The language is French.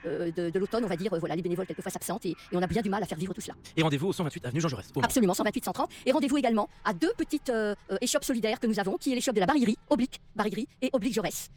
de, de l'automne, on va dire, euh, voilà, les bénévoles quelquefois s'absentent et, et on a bien du mal à faire vivre tout cela. Et rendez-vous au 128 avenue Jean Jaurès. Au Mans. Absolument, 128, 130. Et rendez-vous également à deux petites échoppes euh, euh, solidaires que nous avons, qui est l'échoppe de la Barillerie, Oblique Barillerie et Oblique Jaurès, euh,